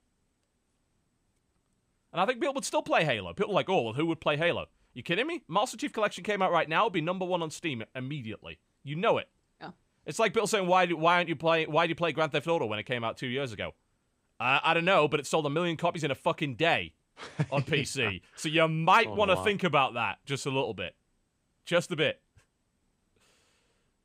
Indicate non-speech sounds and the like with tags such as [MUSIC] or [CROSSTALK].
and I think people would still play Halo. People like, oh, well, who would play Halo? You kidding me? Master Chief Collection came out right now, it'll be number one on Steam immediately. You know it. Oh. It's like Bill saying, why do, why, aren't you play, why do you play Grand Theft Auto when it came out two years ago? Uh, I don't know, but it sold a million copies in a fucking day on PC. [LAUGHS] yeah. So you might want to think about that just a little bit. Just a bit.